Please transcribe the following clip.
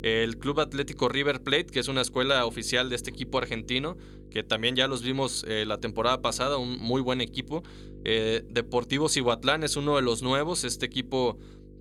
El Club Atlético River Plate, que es una escuela oficial de este equipo argentino, que también ya los vimos eh, la temporada pasada, un muy buen equipo. Eh, Deportivo Cihuatlán es uno de los nuevos, este equipo